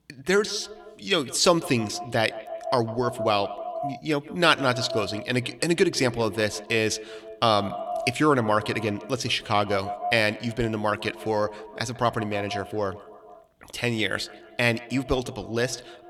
there's you know some things that are worthwhile you know not not disclosing and a, and a good example of this is um if you're in a market again let's say chicago and you've been in the market for as a property manager for 10 years and you've built up a list